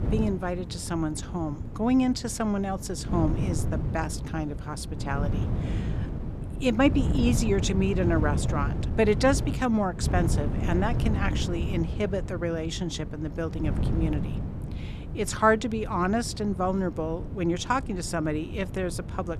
being invited to someone's home. Going into someone else's home is the best kind of hospitality. It might be easier to meet in a restaurant, but it does become more expensive, and that can actually inhibit the relationship and the building of community. It's hard to be honest and vulnerable when you're talking to somebody if there's a